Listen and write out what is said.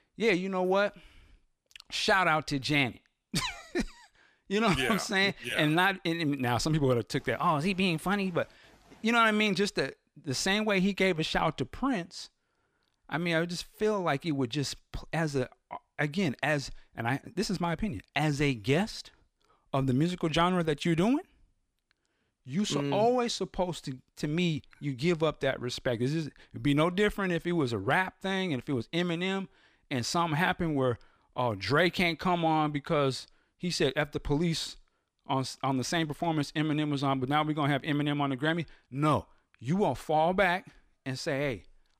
yeah you know what shout out to Janet you know what yeah. i'm saying yeah. and not and, and now some people would have took that oh is he being funny but you know what i mean just the, the same way he gave a shout out to Prince i mean i would just feel like he would just as a again as and i this is my opinion as a guest of the musical genre that you're doing, you're mm. always supposed to, to me, you give up that respect. Is this would be no different if it was a rap thing, and if it was Eminem, and something happened where uh, Dre can't come on because he said F the police on on the same performance Eminem was on, but now we're gonna have Eminem on the Grammy. No, you will fall back and say, "Hey,